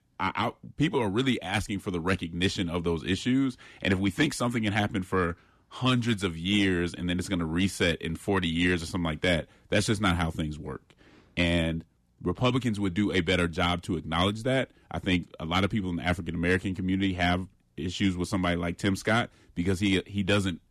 I, I, people are really asking for the recognition of those issues. And if we think something can happen for hundreds of years and then it's going to reset in 40 years or something like that, that's just not how things work. And Republicans would do a better job to acknowledge that. I think a lot of people in the African American community have issues with somebody like Tim Scott because he he doesn't